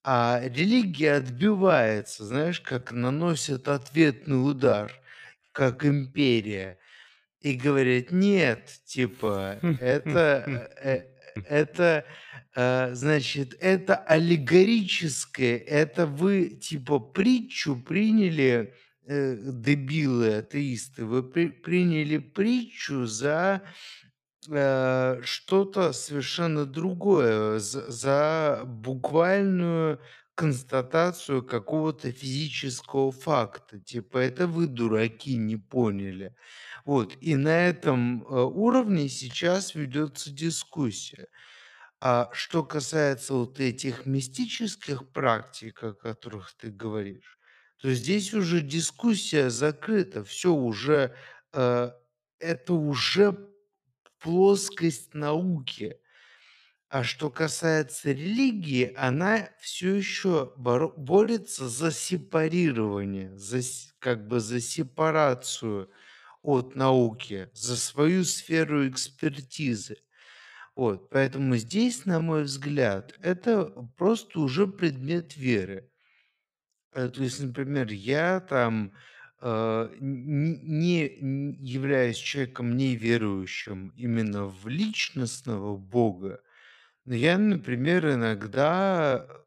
А религия отбивается, знаешь, как наносят ответный удар, как империя и говорят: нет, типа это, это значит, это аллегорическое, это вы типа притчу приняли дебилы, атеисты, вы приняли притчу за что-то совершенно другое за буквальную констатацию какого-то физического факта типа это вы дураки не поняли вот и на этом уровне сейчас ведется дискуссия а что касается вот этих мистических практик о которых ты говоришь то здесь уже дискуссия закрыта все уже это уже плоскость науки а что касается религии она все еще борется за сепарирование за как бы за сепарацию от науки за свою сферу экспертизы вот поэтому здесь на мой взгляд это просто уже предмет веры то есть, например, я там не, не являюсь человеком неверующим именно в личностного Бога, но я, например, иногда,